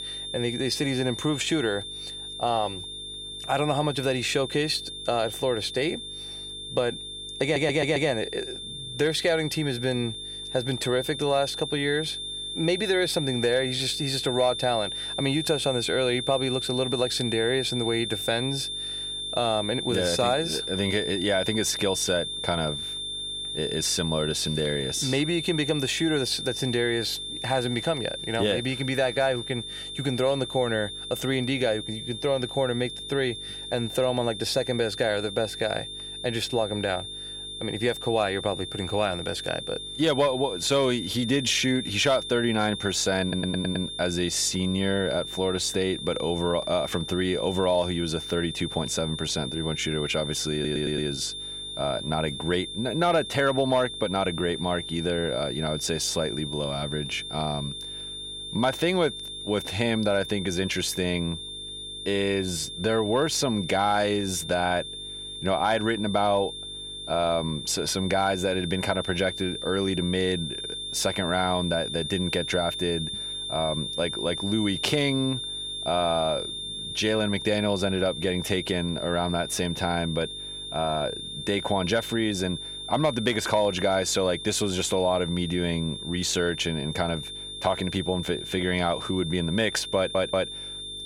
and they, they said he's an improved shooter. Um, I don't know how much of that he showcased uh, at Florida State, but again, it, their scouting team has been has been terrific the last couple of years. Maybe there is something there. He's just he's just a raw talent. I mean, you touched on this earlier. He probably looks a little bit like Cindarius in the way he defends, um, and with yeah, his I size. Think, I think yeah, I think his skill set kind of. It is similar to Cindarius. Maybe you can become the shooter that Cindarius hasn't become yet, you know? Yeah. Maybe you can be that guy who can you can throw in the corner, a three and D guy who can, you can throw in the corner, make the three and throw him on like the second best guy or the best guy and just lock him down. I mean, if you have Kawhi, you're probably putting Kawhi on the best guy, but yeah, well, well, so he did shoot. He shot 39% as a senior at Florida State, but overall uh, from three overall, he was a 32.7% percent 3 one shooter, which obviously is uh, not a great not a terrible mark but not a great mark either uh, you know i would say slightly below average um, my thing with with him that i think is interesting is there were some guys that you know i had written about um, so some guys that had been kind of projected early to mid second round that that didn't get drafted um, like like louis king uh, jalen mcdaniels ended up getting taken around that same time but uh, Daquan Jeffries, and I'm not the biggest college guy, so like this was just a lot of me doing research and, and kind of talking to people and f- figuring out who would be in the mix. But